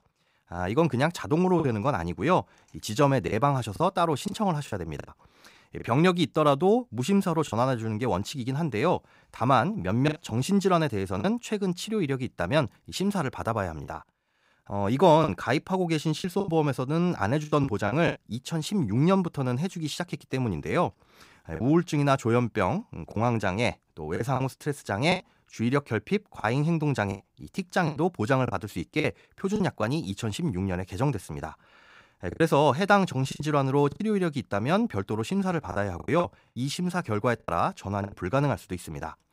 아, 이건 그냥 자동으로 되는 건 아니고요. 이 지점에 내방하셔서 따로 신청을 하셔야 됩니다. 병력이 있더라도 무심사로 전환해주는 게 원칙이긴 한데요. 다만 몇몇 정신질환에 대해서는 최근 치료 이력이 있다면 이 심사를 받아봐야 합니다. 어, 이건 가입하고 계신 실손보험에서는 안 해주던 보장을 2016년부터는 해주기 시작했기 때문인데요. 우울증이나 조현병, 공황장애, 또 외상후 스트레스장애, 주의력결핍, 과잉행동장애, 이 틱장애도 보장을 받을 수 있게 표준 약관이 2016년에 개정됐습니다. 그래서 해당 정신질환으로 치료이력이 있다면 별도로 심사를 받아야 하고요. 이 심사 결과에 따라 전환이 불가능할 수도 있습니다.